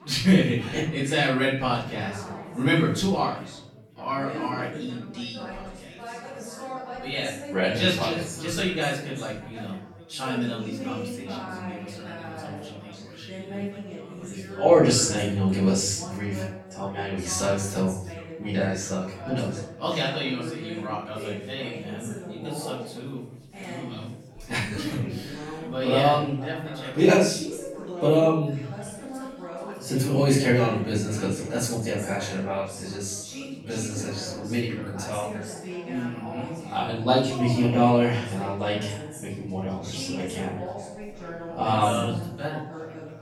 it's at Red Podcast. Remember, two R's. R R E D Podcast but yeah just, just, just so you guys could like you know chime in on these conversations and give us our inputs on what you think roy should do with his little or just like uh, you know give us grief tell emmanuel he sucks tell me that i suck who knows okay i thought you were gonna say you rock i was like hey man you could suck too i don't know but, but yeah um, definitely check us but out. yes but um since we always carry on with business because that's one thing i'm passionate about is just business as just many people can tell Hmm. Mm-hmm. I like making a dollar, and I like making more dollars if I can. Um, more dollars, the better.